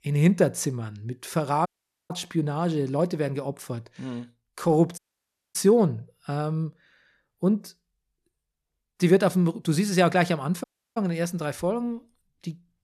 in Hinterzimmern mit Verrat, Spionage, Leute werden geopfert. Mhm. Korruption. Ähm, und die wird auf dem du siehst es ja auch gleich am Anfang in den ersten drei Folgen, die